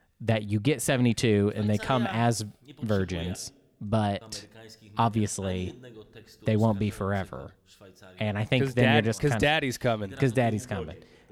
that you get 72 and they come as virgins, but obviously. They won't be forever, and I think because daddy, daddy's coming. Because daddy's coming,